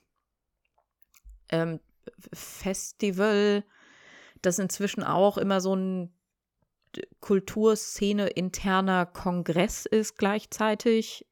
ähm, Festival dass inzwischen auch immer so ein Kulturszene-interner Kongress ist gleichzeitig.